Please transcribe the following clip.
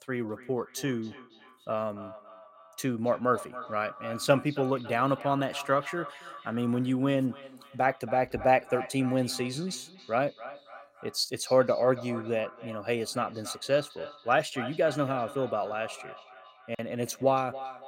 three report to um, to Mark Murphy, right? And some people look down upon that structure. I mean, when you win back to back to back thirteen win seasons, right? It's, it's hard to argue that, you know, hey, it's not been successful. Last year, you guys know how I feel about last year. And and it's why